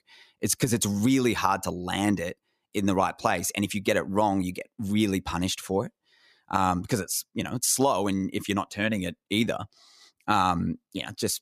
It's because it's really hard to land it in the right place, and if you get it wrong, you get really punished for it. Because um, it's you know it's slow, and if you're not turning it either, um, yeah, just